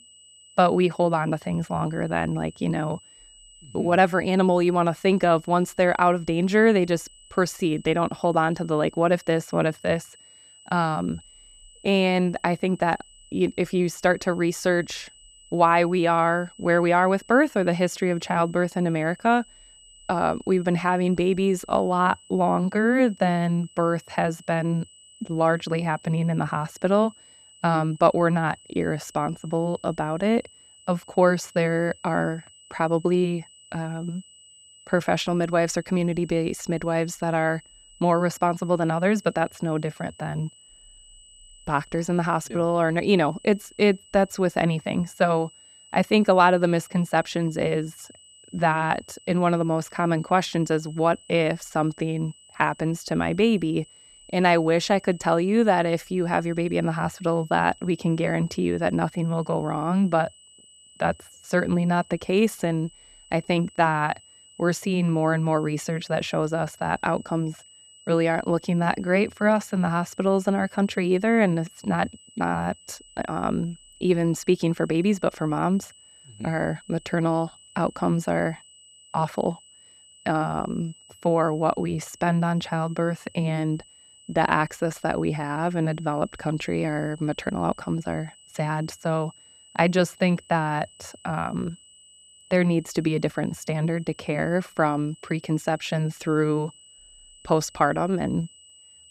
but we hold on to things longer than, like, you know, mm-hmm. whatever animal you want to think of. Once they're out of danger, they just proceed. They don't hold on to the, like, what if this, what if this? Um, and I think that if you start to research, why we are where we are with birth or the history of childbirth in America. Uh, we've been having babies a lot longer than birth has been largely happening in the hospital, um, but we're not irresponsible about it. Of course, there are probably um, professional midwives or community based midwives that are more responsible than others, but that's no different than. Doctors in the hospital, or, you know, it's it that's with anything. So I think a lot of the misconceptions is that in one of the most common questions is, What if something happens to my baby? And I wish I could tell you that if you have your baby in the hospital, that we can guarantee you that nothing will go wrong, but that's certainly not the case. And I think that we're seeing more and more research that shows us that outcomes really aren't looking that great for us in the hospitals in our country either and it's not not um, even speaking for babies but for moms mm-hmm. our maternal outcomes are awful um, for what we spend on childbirth and the access that we have in a developed country our maternal outcomes are sad so i just think that um, there needs to be a different standard to care from preconception through postpartum and